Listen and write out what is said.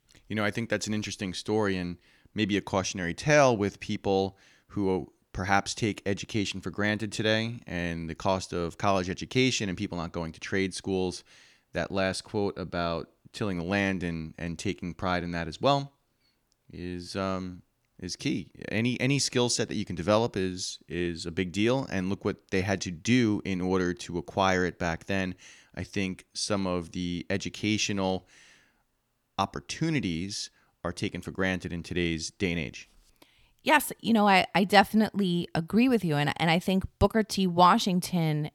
You know, I think that's an interesting story and maybe a cautionary tale with people. Who perhaps take education for granted today and the cost of college education and people not going to trade schools. That last quote about tilling the land and, and taking pride in that as well is, um, is key. Any any skill set that you can develop is, is a big deal. And look what they had to do in order to acquire it back then. I think some of the educational opportunities are taken for granted in today's day and age. Yes, you know, I, I definitely agree with you. And, and I think Booker T. Washington,